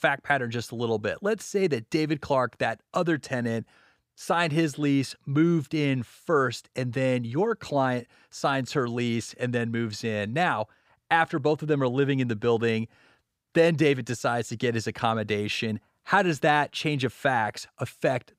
pattern just a little bit let's say that david clark that other tenant Signed his lease, moved in first, and then your client signs her lease and then moves in. Now, after both of them are living in the building, then David decides to get his accommodation. How does that change of facts affect